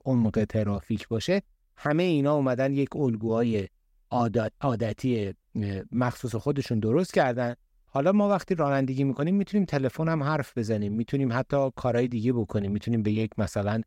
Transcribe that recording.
عمق ترافیک باشه همه اینا اومدن یک الگوهای عادت، عادتی مخصوص خودشون درست کردن حالا ما وقتی رانندگی میکنیم میتونیم تلفن هم حرف بزنیم میتونیم حتی کارهای دیگه بکنیم میتونیم به یک مثلا